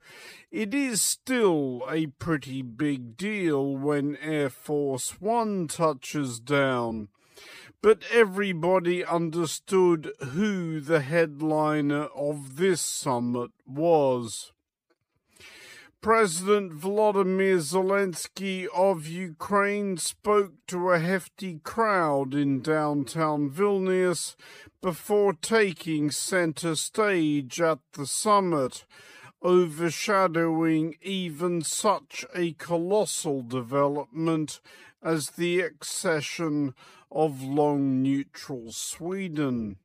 it is still a pretty big deal when Air Force One touches down. But everybody understood who the headliner of this summit was. President Volodymyr Zelensky of Ukraine spoke to a hefty crowd in downtown Vilnius before taking center stage at the summit, overshadowing even such a colossal development as the accession of long neutral Sweden.